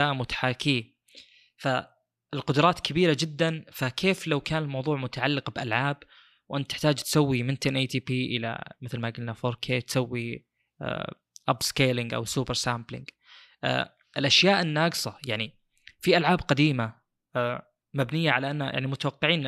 وتحاكيه فالقدرات كبيره جدا فكيف لو كان الموضوع متعلق بالعاب وانت تحتاج تسوي من 1080 بي الى مثل ما قلنا 4K تسوي أه اب سكيلينج او سوبر سامبلينج أه الاشياء الناقصه يعني في العاب قديمه أه مبنيه على أن يعني متوقعين ان